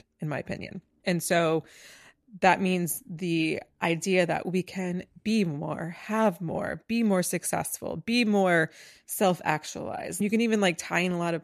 in my opinion. And so that means the idea that we can be more, have more, be more successful, be more self actualized. You can even like tie in a lot of